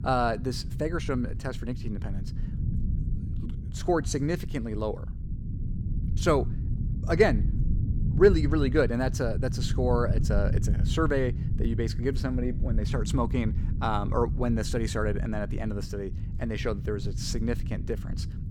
this Fegerstrom test for nicotine dependence scored significantly lower. So, again, really, really good. And that's a that's a score. It's a it's a survey that you basically give to somebody when they start smoking, um, or when the study started, and then at the end of the study, and they showed that there was a significant difference